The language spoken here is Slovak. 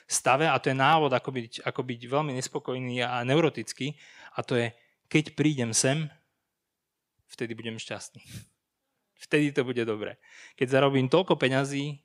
stave a to je návod, ako byť, ako byť veľmi nespokojný a neurotický a to je, keď prídem sem, vtedy budem šťastný vtedy to bude dobre. Keď zarobím toľko peňazí,